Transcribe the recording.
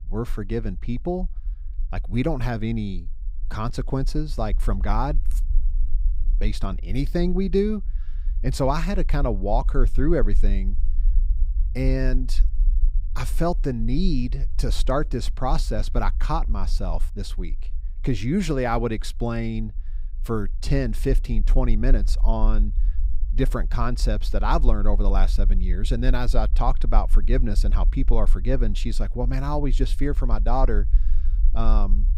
we're forgiven people? Like we don't have any consequences like from God f- based on anything we do? And so I had to kind of walk her through everything. And I felt the need to start this process, but I caught myself this week. Because usually I would explain for 10, 15, 20 minutes on different concepts that I've learned over the last seven years. And then as I talked about forgiveness and how people are forgiven, she's like, Well, man, I always just fear for my daughter. Um,